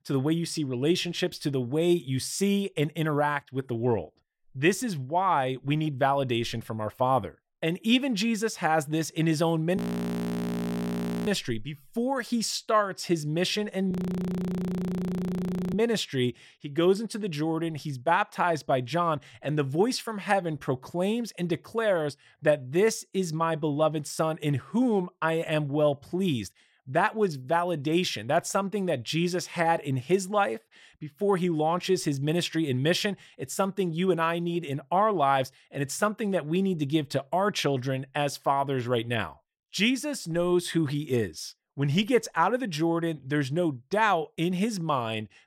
to the way you see relationships to the way you see and interact with the world. This is why we need validation from our Father. And even Jesus has this in his own ministry. Before he starts his mission and ministry, he goes into the Jordan, he's baptized by John, and the voice from heaven proclaims and declares that this is my beloved son in whom I am well pleased. That was validation. That's something that Jesus had in his life before he launches his ministry and mission. It's something you and I need in our lives, and it's something that we need to give to our children as fathers right now. Jesus knows who he is. When he gets out of the Jordan, there's no doubt in his mind